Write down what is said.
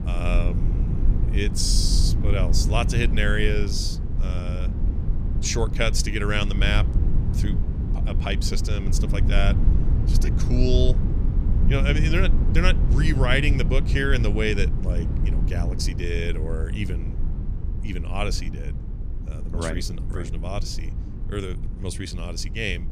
um it's what else lots of hidden areas uh shortcuts to get around the map through p- a pipe system and stuff like that just a cool you know i mean they're not they're not rewriting the book here in the way that like you know galaxy did or even even odyssey did uh, the most right. recent right. version of odyssey or the, the most recent odyssey game